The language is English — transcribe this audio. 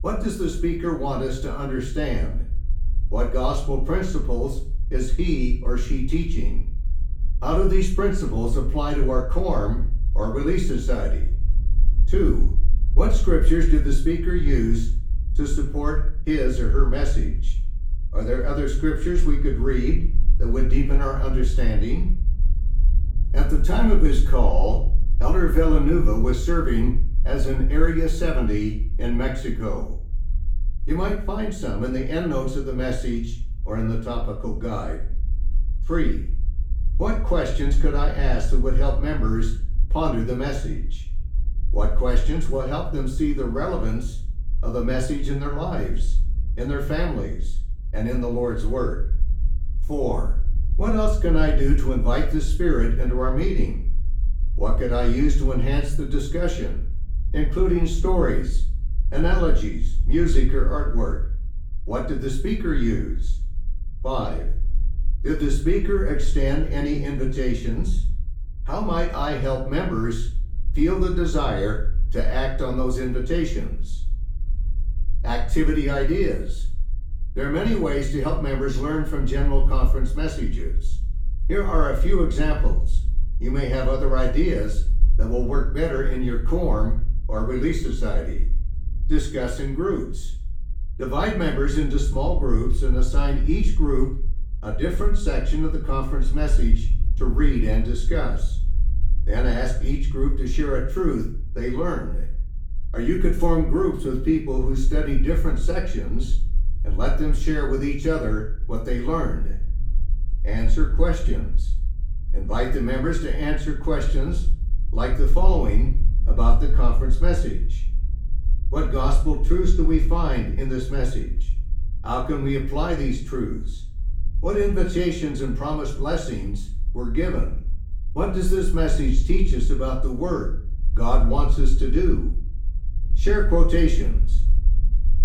What does the speaker want us to understand? What gospel principles is he or she teaching? How do these principles apply to our quorum or Relief Society? Two. What scriptures did the speaker use to support his or her message? Are there other scriptures we could read that would deepen our understanding? At the time of his call, Elder Villanueva was serving as an Area Seventy. In Mexico. You might find some in the endnotes of the message or in the topical guide. 3. What questions could I ask that would help members ponder the message? What questions will help them see the relevance of the message in their lives, in their families, and in the Lord's work? 4. What else can I do to invite the Spirit into our meeting? What could I use to enhance the discussion, including stories? analogies, music or artwork? what did the speaker use? 5. did the speaker extend any invitations? how might i help members feel the desire to act on those invitations? activity ideas there are many ways to help members learn from general conference messages. here are a few examples. you may have other ideas that will work better in your quorum or release society. Discuss in groups. Divide members into small groups and assign each group a different section of the conference message to read and discuss. Then ask each group to share a truth they learned. Or you could form groups with people who study different sections and let them share with each other what they learned. Answer questions. Invite the members to answer questions like the following about the conference message. What gospel truths do we find in this message? How can we apply these truths? What invitations and promised blessings were given? What does this message teach us about the work God wants us to do? Share quotations.